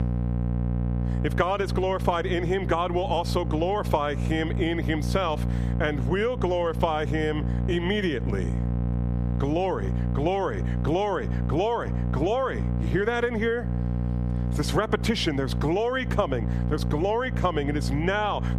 If God is glorified in him, God will also glorify him in himself, and will glorify him immediately. Glory, glory, glory, glory, glory. You hear that in here? It's this repetition. There's glory coming. There's glory coming. It is now.